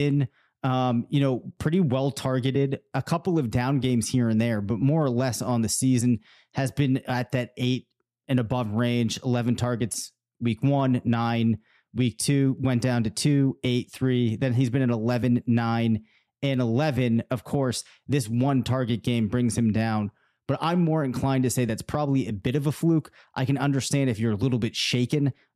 um, you know, pretty well targeted. A couple of down games here and there, but more or less on the season has been at that eight and above range, eleven targets week one nine week two went down to two eight three then he's been at 11 nine and 11 of course this one target game brings him down but I'm more inclined to say that's probably a bit of a fluke I can understand if you're a little bit shaken